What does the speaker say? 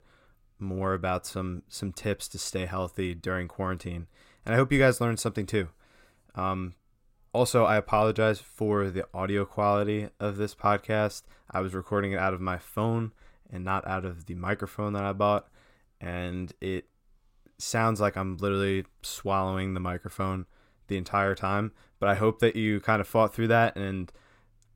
more about some some tips to stay healthy during quarantine. And I hope you guys learned something too. Um also I apologize for the audio quality of this podcast. I was recording it out of my phone and not out of the microphone that I bought and it sounds like I'm literally swallowing the microphone the entire time. But I hope that you kind of fought through that and